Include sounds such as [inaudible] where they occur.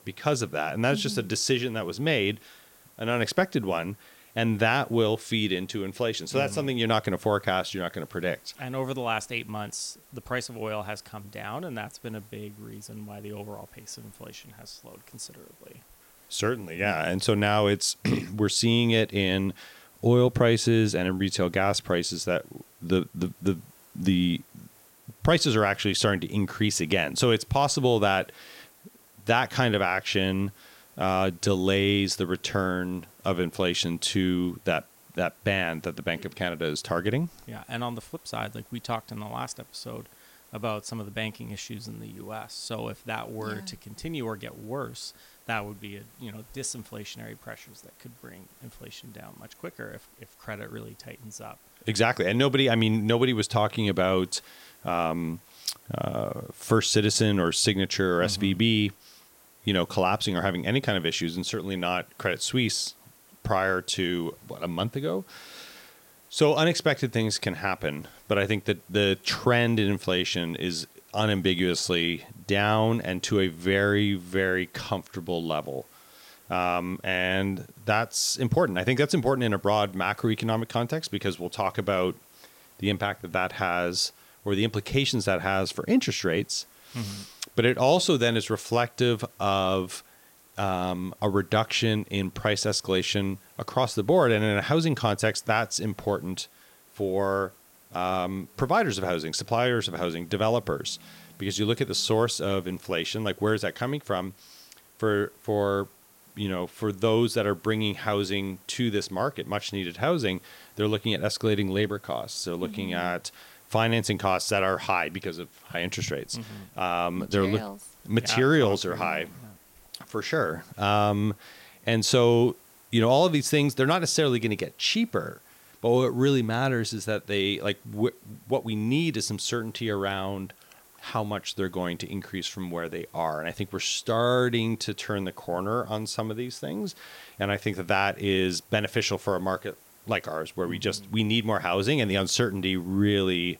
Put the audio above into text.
because of that. And that's mm-hmm. just a decision that was made an unexpected one and that will feed into inflation so that's mm. something you're not going to forecast you're not going to predict and over the last eight months the price of oil has come down and that's been a big reason why the overall pace of inflation has slowed considerably certainly yeah and so now it's [clears throat] we're seeing it in oil prices and in retail gas prices that the, the the the prices are actually starting to increase again so it's possible that that kind of action uh, delays the return of inflation to that, that band that the Bank of Canada is targeting. Yeah And on the flip side, like we talked in the last episode about some of the banking issues in the. US. So if that were yeah. to continue or get worse, that would be a you know disinflationary pressures that could bring inflation down much quicker if, if credit really tightens up. Exactly. And nobody I mean nobody was talking about um, uh, first citizen or signature or SVB. Mm-hmm you know collapsing or having any kind of issues and certainly not credit suisse prior to what, a month ago so unexpected things can happen but i think that the trend in inflation is unambiguously down and to a very very comfortable level um, and that's important i think that's important in a broad macroeconomic context because we'll talk about the impact that that has or the implications that has for interest rates mm-hmm. But it also then is reflective of um, a reduction in price escalation across the board, and in a housing context, that's important for um, providers of housing, suppliers of housing, developers, because you look at the source of inflation. Like, where is that coming from? For, for you know for those that are bringing housing to this market, much needed housing, they're looking at escalating labor costs. So looking mm-hmm. at Financing costs that are high because of high interest rates. Mm-hmm. Um, materials lo- materials yeah. are high, yeah. for sure. Um, and so, you know, all of these things, they're not necessarily going to get cheaper, but what really matters is that they, like, w- what we need is some certainty around how much they're going to increase from where they are. And I think we're starting to turn the corner on some of these things. And I think that that is beneficial for a market like ours where we just we need more housing and the uncertainty really